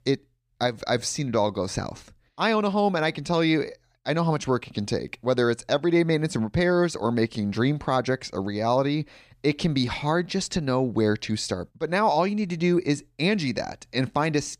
it. I've, I've seen it all go south. I own a home and I can tell you, I know how much work it can take. Whether it's everyday maintenance and repairs or making dream projects a reality, it can be hard just to know where to start. But now all you need to do is Angie that and find a